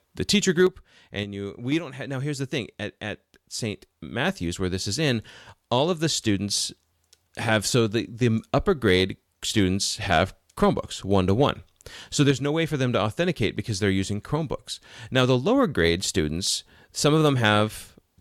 the teacher group. And you, we don't have, now here's the thing at St. At Matthew's, where this is in, all of the students have, so the, the upper grade students have Chromebooks one to one. So there's no way for them to authenticate because they're using Chromebooks. Now, the lower grade students, some of them have